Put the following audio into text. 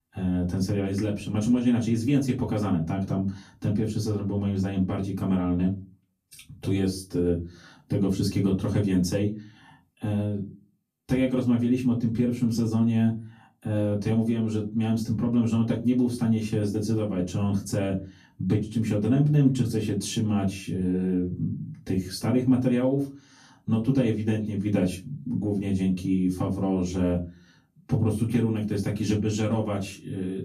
ten serial jest lepszy, a czy może inaczej? Jest więcej pokazane, tak? Tam, ten pierwszy sezon był moim zdaniem bardziej kameralny. Tu jest tego wszystkiego trochę więcej. Tak jak rozmawialiśmy o tym pierwszym sezonie, to ja mówiłem, że miałem z tym problem, że on tak nie był w stanie się zdecydować, czy on chce być czymś odrębnym, czy chce się trzymać tych starych materiałów. No tutaj ewidentnie widać, głównie dzięki Favro, że. Po prostu kierunek to jest taki, żeby żerować